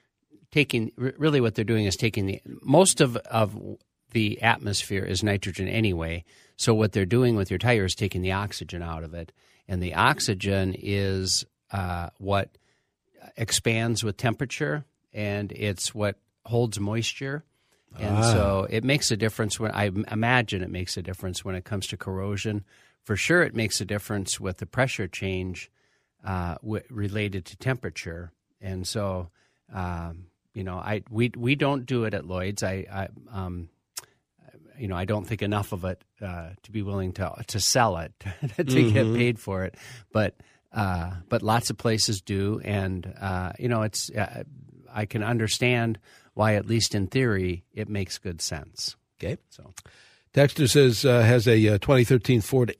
taking, really what they're doing is taking the, most of, of the atmosphere is nitrogen anyway. So what they're doing with your tire is taking the oxygen out of it. And the oxygen is uh, what expands with temperature and it's what holds moisture. And ah. so it makes a difference when I imagine it makes a difference when it comes to corrosion. For sure, it makes a difference with the pressure change uh, w- related to temperature. And so, um, you know, I, we, we don't do it at Lloyd's. I, I um, you know, I don't think enough of it uh, to be willing to, to sell it to mm-hmm. get paid for it. But uh, but lots of places do, and uh, you know, it's uh, I can understand why at least in theory it makes good sense okay so dexter says uh, has a uh, 2013 ford